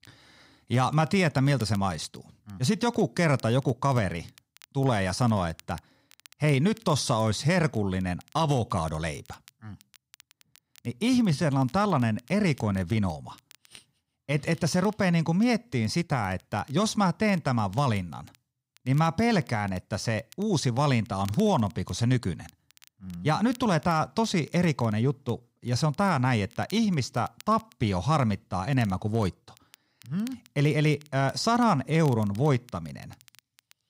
ja mä tiedän että miltä se maistuu. Mm. Ja sitten joku kerta, joku kaveri tulee ja sanoo, että hei, nyt tuossa olisi herkullinen avokadoleipä. Mm. Niin ihmisellä on tällainen erikoinen vinooma, et, että se rupeaa niin miettimään sitä, että jos mä teen tämän valinnan, niin mä pelkään, että se uusi valinta on huonompi kuin se nykyinen. Mm. Ja nyt tulee tämä tosi erikoinen juttu, ja se on tämä näin, että ihmistä tappio harmittaa enemmän kuin voitto. Mm. Eli, eli sadan euron voittaminen